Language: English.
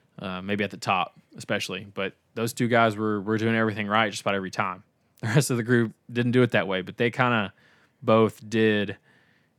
uh, maybe at the top especially, but those two guys were were doing everything right just about every time. The rest of the group didn't do it that way, but they kind of both did